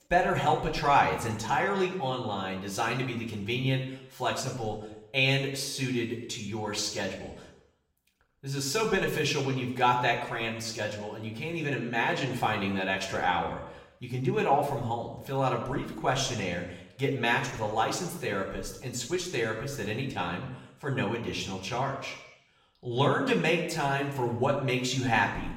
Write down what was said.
BetterHelp a try. It's entirely online, designed to be the convenient, flexible, and suited to your schedule. This is so beneficial when you've got that crammed schedule and you can't even imagine finding that extra hour. You can do it all from home. Fill out a brief questionnaire, get matched with a licensed therapist, and switch therapists at any time for no additional charge. Learn to make time for what makes you happy